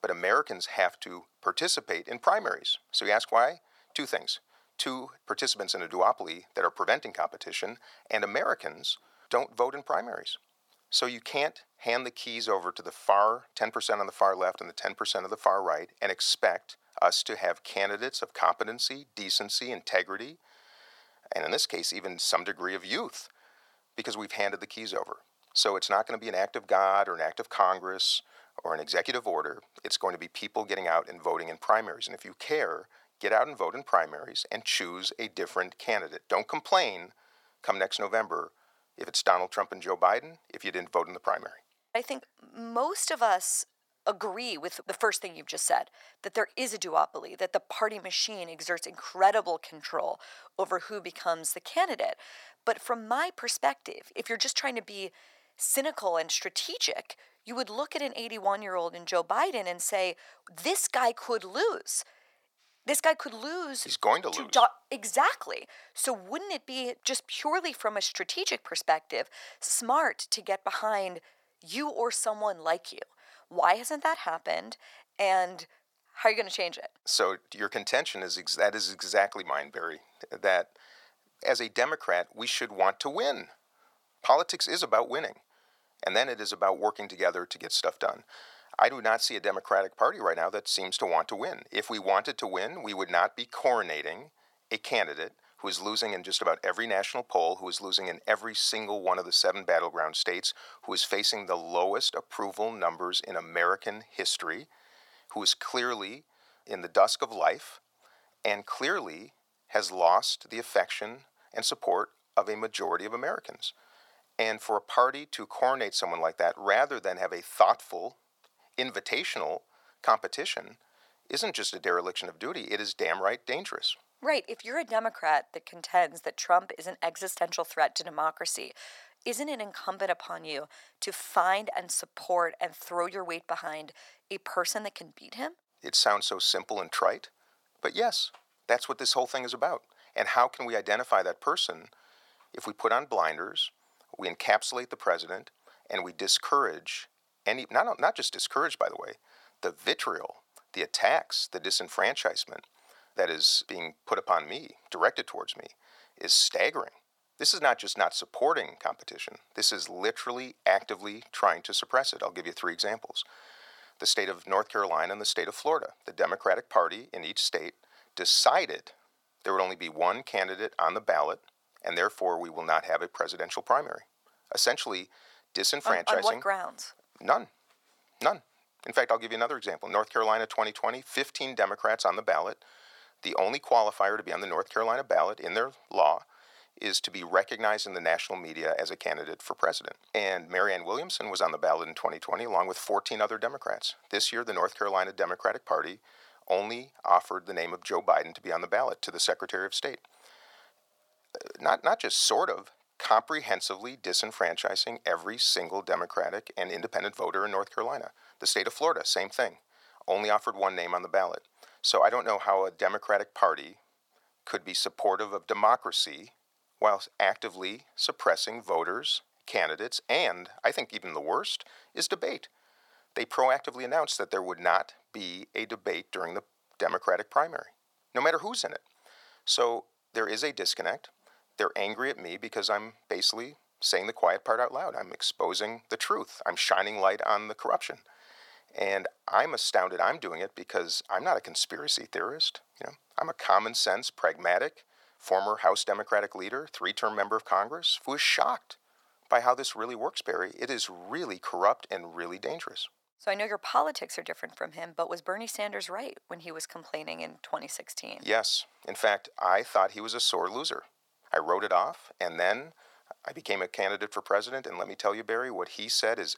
Americans have to participate in primaries. So you ask why? Two things two participants in a duopoly that are preventing competition, and Americans don't vote in primaries. So you can't hand the keys over to the far 10% on the far left and the 10% of the far right and expect us to have candidates of competency, decency, integrity. And in this case, even some degree of youth, because we've handed the keys over. So it's not going to be an act of God or an act of Congress or an executive order. It's going to be people getting out and voting in primaries. And if you care, get out and vote in primaries and choose a different candidate. Don't complain come next November if it's Donald Trump and Joe Biden, if you didn't vote in the primary. I think most of us. Agree with the first thing you've just said that there is a duopoly, that the party machine exerts incredible control over who becomes the candidate. But from my perspective, if you're just trying to be cynical and strategic, you would look at an 81 year old in Joe Biden and say, This guy could lose. This guy could lose. He's going to, to lose. Do- exactly. So, wouldn't it be just purely from a strategic perspective smart to get behind you or someone like you? Why hasn't that happened? And how are you going to change it? So, your contention is ex- that is exactly mine, Barry, that as a Democrat, we should want to win. Politics is about winning, and then it is about working together to get stuff done. I do not see a Democratic Party right now that seems to want to win. If we wanted to win, we would not be coronating a candidate. Who is losing in just about every national poll, who is losing in every single one of the seven battleground states, who is facing the lowest approval numbers in American history, who is clearly in the dusk of life, and clearly has lost the affection and support of a majority of Americans. And for a party to coronate someone like that rather than have a thoughtful, invitational competition isn't just a dereliction of duty, it is damn right dangerous. Right. If you're a Democrat that contends that Trump is an existential threat to democracy, isn't it incumbent upon you to find and support and throw your weight behind a person that can beat him? It sounds so simple and trite. But yes, that's what this whole thing is about. And how can we identify that person if we put on blinders, we encapsulate the president, and we discourage, any, not, not just discourage, by the way, the vitriol, the attacks, the disenfranchisement? That is being put upon me, directed towards me, is staggering. This is not just not supporting competition. This is literally actively trying to suppress it. I'll give you three examples. The state of North Carolina and the state of Florida, the Democratic Party in each state decided there would only be one candidate on the ballot, and therefore we will not have a presidential primary. Essentially, disenfranchising. On, on what grounds? None. None. In fact, I'll give you another example. North Carolina 2020, 15 Democrats on the ballot. The only qualifier to be on the North Carolina ballot in their law is to be recognized in the national media as a candidate for president. And Marianne Williamson was on the ballot in 2020 along with 14 other Democrats. This year, the North Carolina Democratic Party only offered the name of Joe Biden to be on the ballot to the Secretary of State. Not, not just sort of, comprehensively disenfranchising every single Democratic and independent voter in North Carolina. The state of Florida, same thing, only offered one name on the ballot. So, I don't know how a Democratic Party could be supportive of democracy while actively suppressing voters, candidates, and I think even the worst is debate. They proactively announced that there would not be a debate during the Democratic primary, no matter who's in it. So, there is a disconnect. They're angry at me because I'm basically saying the quiet part out loud. I'm exposing the truth, I'm shining light on the corruption. And I'm astounded I'm doing it because I'm not a conspiracy theorist. You know? I'm a common sense, pragmatic, former House Democratic leader, three term member of Congress, who is shocked by how this really works, Barry. It is really corrupt and really dangerous. So I know your politics are different from him, but was Bernie Sanders right when he was complaining in 2016? Yes. In fact, I thought he was a sore loser. I wrote it off, and then. I became a candidate for president, and let me tell you, Barry, what he said is